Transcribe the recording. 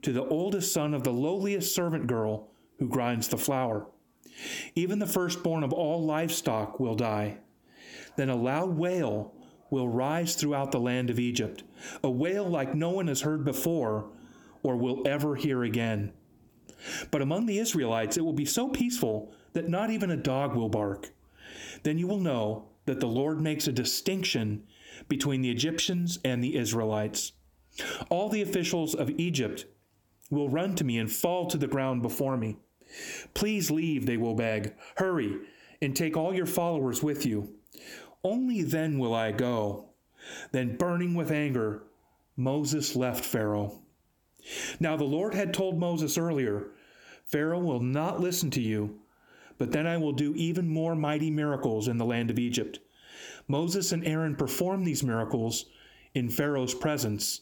to the oldest son of the lowliest servant girl, who grinds the flour. Even the firstborn of all livestock will die. Then a loud wail will rise throughout the land of Egypt, a wail like no one has heard before or will ever hear again. But among the Israelites it will be so peaceful that not even a dog will bark. Then you will know that the Lord makes a distinction between the Egyptians and the Israelites. All the officials of Egypt will run to me and fall to the ground before me. Please leave, they will beg. Hurry, and take all your followers with you. Only then will I go." Then, burning with anger, Moses left Pharaoh. Now the Lord had told Moses earlier, Pharaoh will not listen to you, but then I will do even more mighty miracles in the land of Egypt. Moses and Aaron performed these miracles in Pharaoh's presence,